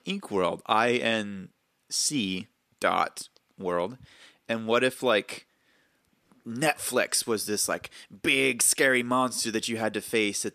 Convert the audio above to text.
ink world i n c dot world and what if like Netflix was this like big scary monster that you had to face